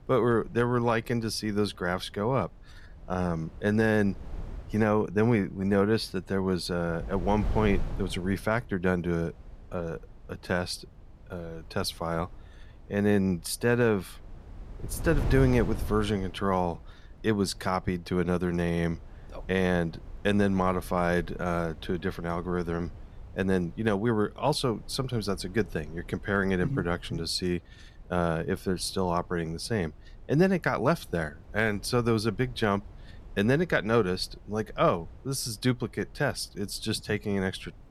But we're they were liking to see those graphs go up, um, and then you know then we, we noticed that there was a at one point there was a refactor done to a a, a test a test file, and instead of instead of doing it with version control, it was copied to another name, oh. and and then modified uh, to a different algorithm and then you know we were also sometimes that's a good thing you're comparing it in mm-hmm. production to see uh, if they're still operating the same and then it got left there and so there was a big jump and then it got noticed like oh this is duplicate test it's just taking an extra